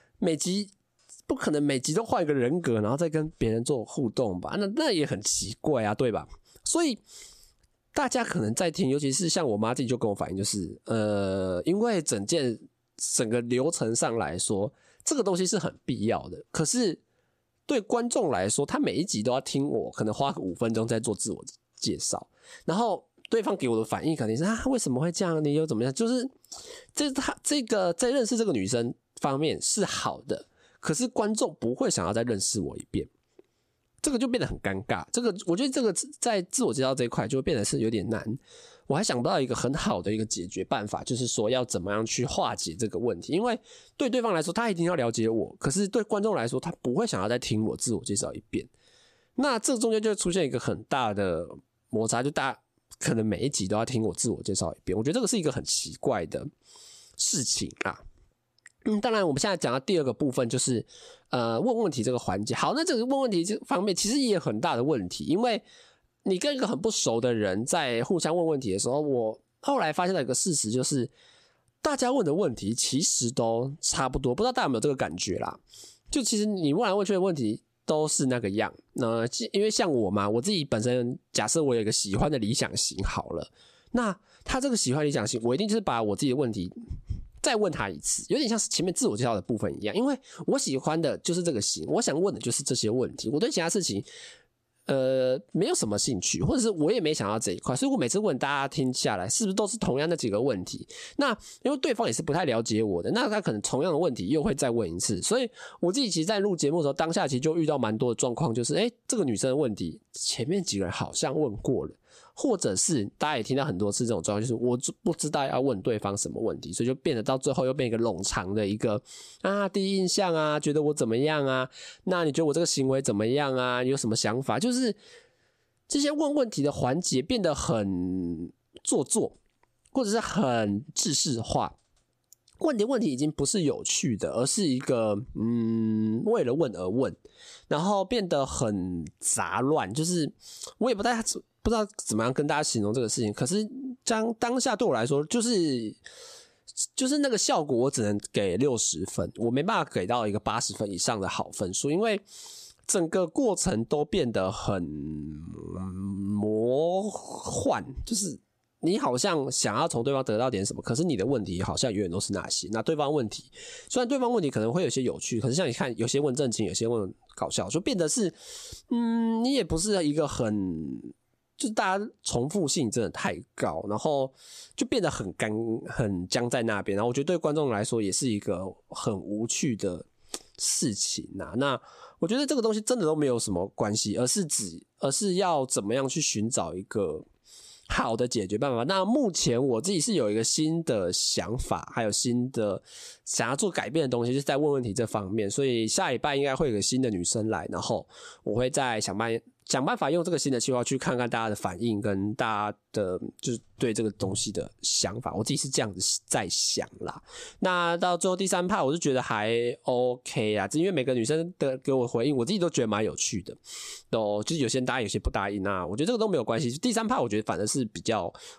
每集不可能每集都换一个人格，然后再跟别人做互动吧，那那也很奇怪啊，对吧？所以。大家可能在听，尤其是像我妈自己就跟我反映，就是，呃，因为整件整个流程上来说，这个东西是很必要的。可是对观众来说，他每一集都要听我，可能花个五分钟在做自我介绍，然后对方给我的反应肯定是啊，为什么会这样？你又怎么样？就是这他这个、這個、在认识这个女生方面是好的，可是观众不会想要再认识我一遍。这个就变得很尴尬。这个，我觉得这个在自我介绍这一块就会变得是有点难。我还想不到一个很好的一个解决办法，就是说要怎么样去化解这个问题。因为对对方来说，他一定要了解我；，可是对观众来说，他不会想要再听我自我介绍一遍。那这中间就會出现一个很大的摩擦，就大家可能每一集都要听我自我介绍一遍。我觉得这个是一个很奇怪的事情啊。嗯，当然，我们现在讲到第二个部分就是。呃，问问题这个环节，好，那这个问问题这方面其实也有很大的问题，因为你跟一个很不熟的人在互相问问题的时候，我后来发现了一个事实，就是大家问的问题其实都差不多，不知道大家有没有这个感觉啦？就其实你问来问去的问题都是那个样。那、呃、因为像我嘛，我自己本身假设我有一个喜欢的理想型好了，那他这个喜欢理想型，我一定就是把我自己的问题。再问他一次，有点像是前面自我介绍的部分一样，因为我喜欢的就是这个型，我想问的就是这些问题，我对其他事情，呃，没有什么兴趣，或者是我也没想到这一块，所以我每次问大家听下来，是不是都是同样的几个问题？那因为对方也是不太了解我的，那他可能同样的问题又会再问一次，所以我自己其实，在录节目的时候，当下其实就遇到蛮多的状况，就是，哎，这个女生的问题，前面几个人好像问过了。或者是大家也听到很多次这种状况，就是我不知道要问对方什么问题，所以就变得到最后又变一个冗长的一个啊，第一印象啊，觉得我怎么样啊？那你觉得我这个行为怎么样啊？有什么想法？就是这些问问题的环节变得很做作，或者是很制式化。问的问题已经不是有趣的，而是一个嗯，为了问而问，然后变得很杂乱。就是我也不太。不知道怎么样跟大家形容这个事情，可是将当下对我来说，就是就是那个效果，我只能给六十分，我没办法给到一个八十分以上的好分数，因为整个过程都变得很魔幻，就是你好像想要从对方得到点什么，可是你的问题好像永远都是那些。那对方问题，虽然对方问题可能会有些有趣，可是像你看，有些问正经，有些问搞笑，就变得是，嗯，你也不是一个很。就是大家重复性真的太高，然后就变得很干很僵在那边，然后我觉得对观众来说也是一个很无趣的事情呐、啊。那我觉得这个东西真的都没有什么关系，而是指而是要怎么样去寻找一个好的解决办法。那目前我自己是有一个新的想法，还有新的想要做改变的东西，就是在问问题这方面。所以下礼拜应该会有个新的女生来，然后我会再想办法。想办法用这个新的计划去看看大家的反应跟大家的，就是对这个东西的想法，我自己是这样子在想啦。那到最后第三派我就觉得还 OK 啊，因为每个女生的给我回应，我自己都觉得蛮有趣的。哦，就是有些人大家有些不答应啊，我觉得这个都没有关系。第三派我觉得反正是比较